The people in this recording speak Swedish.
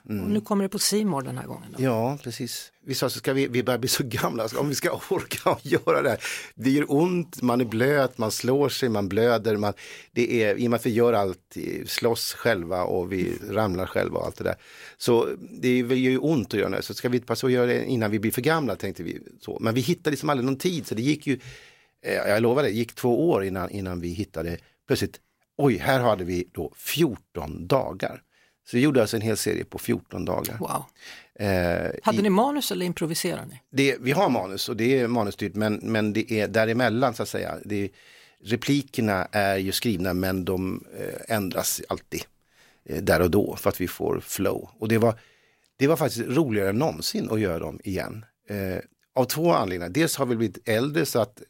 nu kommer det på C den här gången. Då. Ja, precis. Vi sa, så ska vi, vi börja bli så gamla, så om vi ska orka att göra det här. Det gör ont, man är blöt, man slår sig, man blöder. Man, det är, I och med att vi gör allt, slåss själva och vi ramlar själva. och allt det där. Så det, det gör ju ont att göra det så ska vi inte göra det innan vi blir för gamla? Tänkte vi. Så. Men vi hittade liksom aldrig någon tid, så det gick, ju, eh, jag lovar det, gick två år innan, innan vi hittade plötsligt, Oj, här hade vi då 14 dagar. Så vi gjorde alltså en hel serie på 14 dagar. Wow. Hade, eh, i, hade ni manus eller improviserade ni? Vi har manus och det är manusstyrt men, men det är däremellan så att säga. Det, replikerna är ju skrivna men de eh, ändras alltid eh, där och då för att vi får flow. Och det var, det var faktiskt roligare än någonsin att göra dem igen. Eh, av två anledningar, dels har väl blivit äldre så att